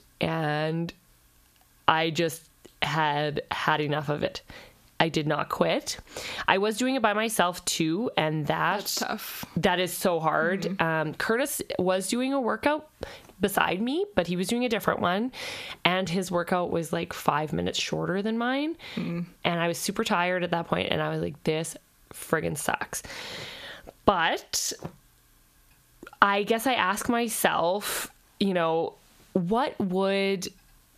and I just had had enough of it. I did not quit. I was doing it by myself too, and that—that that is so hard. Mm. Um, Curtis was doing a workout beside me, but he was doing a different one, and his workout was like five minutes shorter than mine. Mm. And I was super tired at that point, and I was like, "This friggin' sucks." But I guess I ask myself, you know, what would